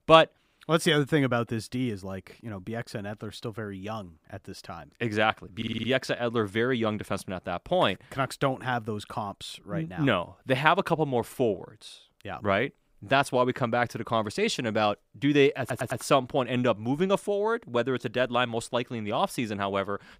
but well, that's the other thing about this D is like, you know, BX and Edler are still very young at this time. Exactly. BX and Edler, very young defenseman at that point. Canucks don't have those comps right now. No. They have a couple more forwards. Yeah. Right? That's why we come back to the conversation about do they at some point end up moving a forward, whether it's a deadline, most likely in the offseason, however,